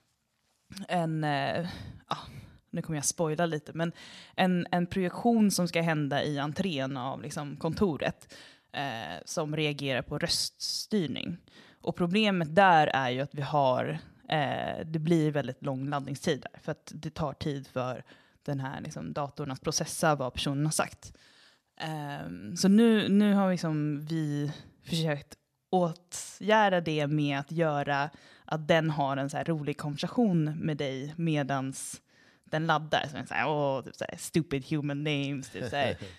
en, eh, ah, nu kommer jag spoila lite, men en, en projektion som ska hända i entrén av liksom kontoret, eh, som reagerar på röststyrning. Och problemet där är ju att vi har, eh, det blir väldigt lång laddningstider för att det tar tid för den här liksom, datorn att processa vad optionen har sagt. Um, så nu, nu har vi, liksom, vi försökt åtgärda det med att göra att den har en så här rolig konversation med dig medans den laddar. Så det